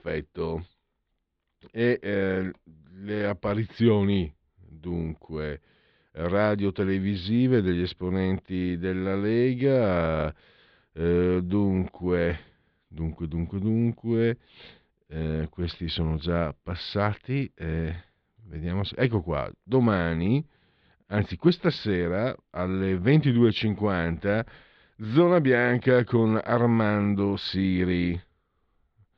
e eh, le apparizioni, dunque, radio televisive degli esponenti della Lega: eh, dunque, dunque, dunque, dunque, eh, questi sono già passati. Eh, vediamo se... ecco qua: domani, anzi, questa sera alle 22.50. Zona Bianca con Armando Siri,